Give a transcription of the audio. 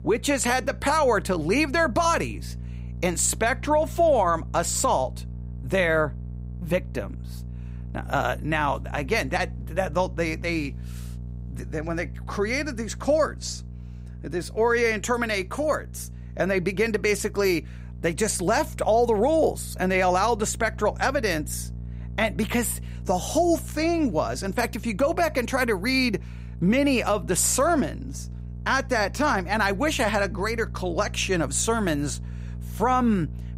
witches had the power to leave their bodies in spectral form, assault their victims now, uh, now again that though that they, they they when they created these courts this Orient and terminate courts and they begin to basically they just left all the rules and they allowed the spectral evidence and because the whole thing was in fact if you go back and try to read many of the sermons at that time and i wish i had a greater collection of sermons from